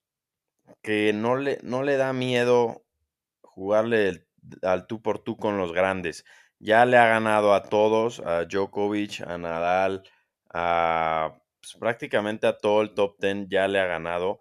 que no le, no le da miedo jugarle al tú por tú con los grandes. Ya le ha ganado a todos, a Djokovic, a Nadal, a pues, prácticamente a todo el top ten ya le ha ganado.